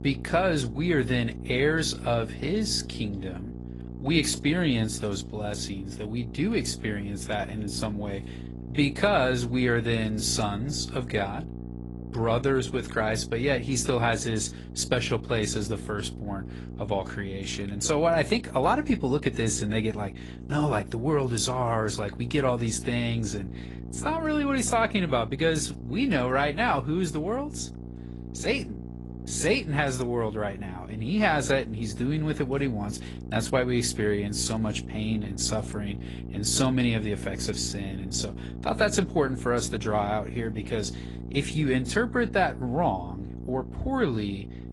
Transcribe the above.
because we are then heirs of his kingdom, we experience those blessings that we do experience that in some way because we are then sons of God. Brothers with Christ, but yet he still has his special place as the firstborn of all creation. And so, what I think a lot of people look at this and they get like, no, like the world is ours, like we get all these things. And it's not really what he's talking about because we know right now who is the world's? Satan. Satan has the world right now and he has it and he's doing with it what he wants. And that's why we experience so much pain and suffering and so many of the effects of sin. And so, I thought that's important for us to draw out here because. If you interpret that wrong or poorly,